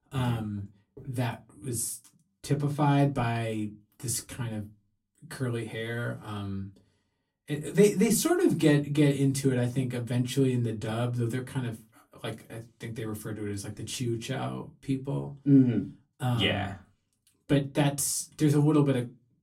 um, mm-hmm. that was typified by this kind of curly hair. Um, they, they sort of get get into it. I think eventually in the dub, though, they're kind of like I think they refer to it as like the Chiu Chow people. Mm. Um, yeah, but that's there's a little bit of